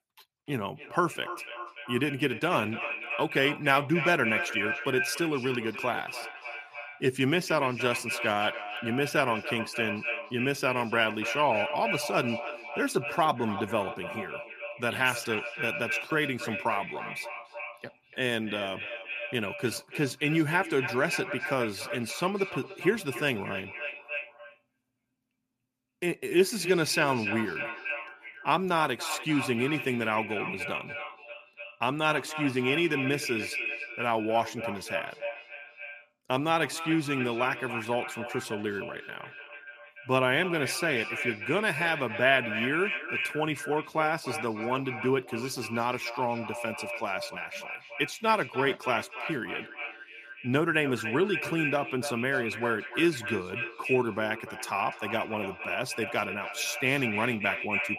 you know, perfect. You didn't get it done." Okay, now do better next year. But it's still a really good class. If you miss out on Justin Scott, you miss out on Kingston. You miss out on Bradley Shaw. All of a sudden, there's a problem developing here that yes. has to that that's creating some problems. Yep. And uh, you know, because because and you have to address it because in some of the here's the thing, Ryan. It, this is going to sound weird. I'm not excusing anything that Al Golden has done. I'm not excusing any of the misses that our Washington has had. I'm not excusing the lack of results from Chris O'Leary right now. But I am going to say it. If you're going to have a bad year, the 24 class is the one to do it because this is not a strong defensive class nationally. It's not a great class, period. Notre Dame has really cleaned up in some areas where it is good. Quarterback at the top. They got one of the best. They've got an outstanding running back one-two